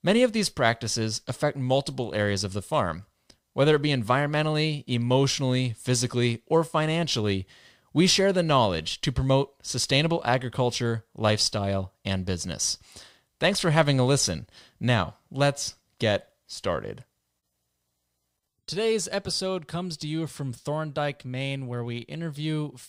Many of these practices affect multiple areas of the farm. Whether it be environmentally, emotionally, physically, or financially, we share the knowledge to promote sustainable agriculture, lifestyle, and business. Thanks for having a listen. Now, let's get started. Today's episode comes to you from Thorndike, Maine, where we interview